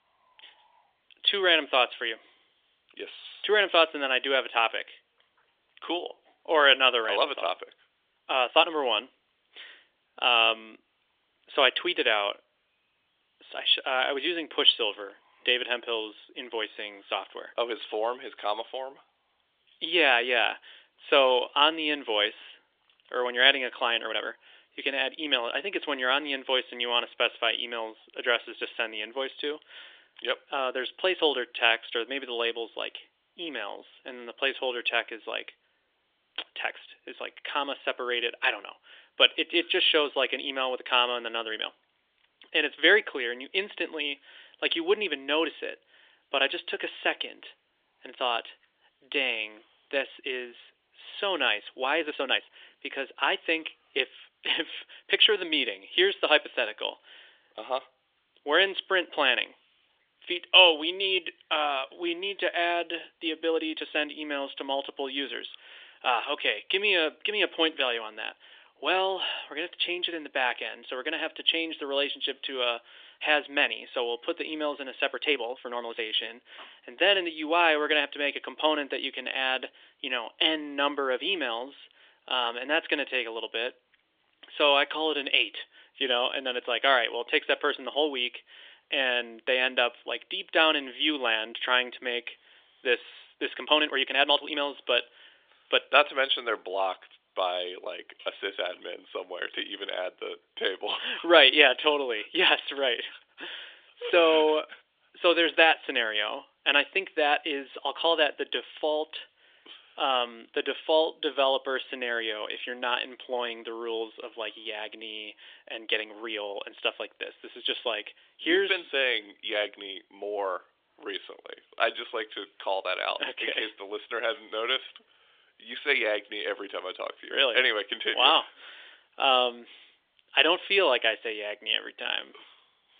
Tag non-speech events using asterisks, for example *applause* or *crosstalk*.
two random thoughts for you yes two random thoughts and then i do have a topic cool or another random i love a thought. topic uh, thought number one um, so i tweeted out so I, sh- I was using push silver david Hemphill's invoicing software oh his form his comma form yeah yeah so on the invoice or when you're adding a client or whatever you can add email i think it's when you're on the invoice and you want to specify emails addresses to send the invoice to Yep. Uh, there's placeholder text, or maybe the labels like emails, and then the placeholder text is like, text is like comma separated. I don't know, but it it just shows like an email with a comma and another email, and it's very clear. And you instantly, like you wouldn't even notice it, but I just took a second, and thought, dang, this is so nice. Why is this so nice? Because I think if if picture the meeting. Here's the hypothetical. Uh huh. We're in sprint planning oh we need uh, we need to add the ability to send emails to multiple users uh, okay give me a give me a point value on that well we're gonna have to change it in the back end so we're gonna have to change the relationship to a has many so we'll put the emails in a separate table for normalization and then in the UI we're gonna have to make a component that you can add you know n number of emails um, and that's gonna take a little bit so I call it an eight you know and then it's like all right well it takes that person the whole week and they end up like deep down in view land trying to make this this component where you can add multiple emails. But but not to mention they're blocked by like a sysadmin somewhere to even add the table. *laughs* right. Yeah, totally. Yes. Right. So so there's that scenario. And I think that is I'll call that the default. Um the default developer scenario if you're not employing the rules of like yagni and getting real and stuff like this, this is just like here's You've been saying yagni more recently. I'd just like to call that out okay. in case the listener hadn't noticed you say yagni every time I talk to you really anyway continue wow um I don't feel like I say yagni every time,